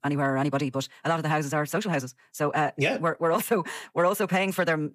anywhere or anybody—but a lot of the houses are social houses. So, uh, yeah, we're we're also we're also paying for them